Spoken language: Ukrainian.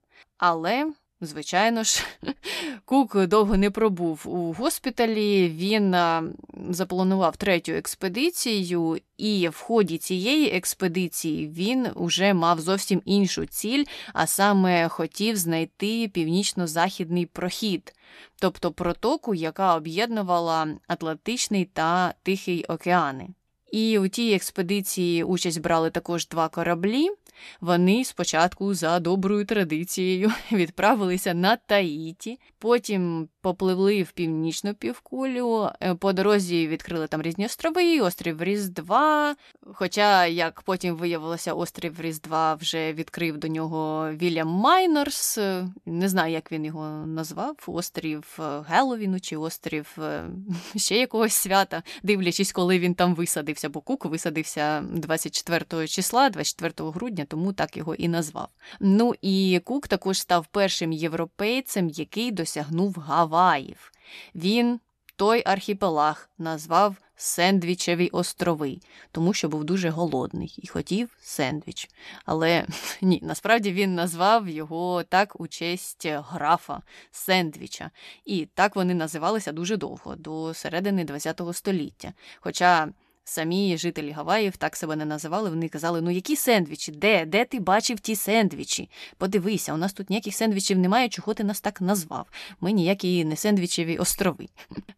Але. Звичайно ж, кук довго не пробув у госпіталі, він запланував третю експедицію, і в ході цієї експедиції він вже мав зовсім іншу ціль, а саме хотів знайти північно-західний прохід, тобто протоку, яка об'єднувала Атлантичний та Тихий океани. І у тій експедиції участь брали також два кораблі. Вони спочатку, за доброю традицією, відправилися на Таїті. Потім попливли в північну півкулю. По дорозі відкрили там різні острови, острів Різдва. Хоча, як потім виявилося острів Різдва, вже відкрив до нього Вільям Майнорс, не знаю, як він його назвав: острів Геловіну чи острів ще якогось свята, дивлячись, коли він там висадився. Бо кук висадився 24 числа, 24 грудня, тому так його і назвав. Ну, і кук також став першим європейцем, який до Сягнув Гаваїв. Він той архіпелаг назвав Сендвічеві острови, тому що був дуже голодний і хотів сендвіч. Але ні, насправді він назвав його так у честь графа сендвіча. І так вони називалися дуже довго до середини ХХ століття. Хоча Самі жителі Гаваїв так себе не називали. Вони казали: ну які сендвічі? Де? Де ти бачив ті сендвічі? Подивися, у нас тут ніяких сендвічів немає. Чого ти нас так назвав? Ми ніякі не сендвічеві острови. <с? <с?>